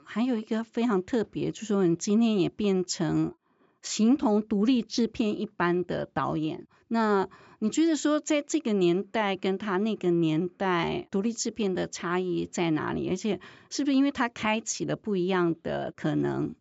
还有一个非常特别，就是说你今天也变成。形同独立制片一般的导演，那你觉得说在这个年代跟他那个年代独立制片的差异在哪里？而且是不是因为他开启了不一样的可能